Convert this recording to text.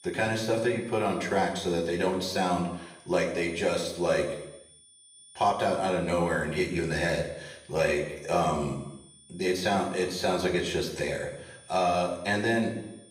the kind of stuff that you put on tracks so that they don't sound like they just like popped out out of nowhere and hit you in the head. Like um, it sound, it sounds like it's just there. Uh, and then